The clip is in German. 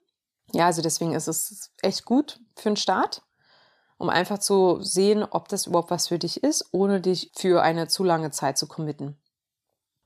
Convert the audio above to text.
Ja, also deswegen ist es echt gut für den Start. Um einfach zu sehen, ob das überhaupt was für dich ist, ohne dich für eine zu lange Zeit zu committen.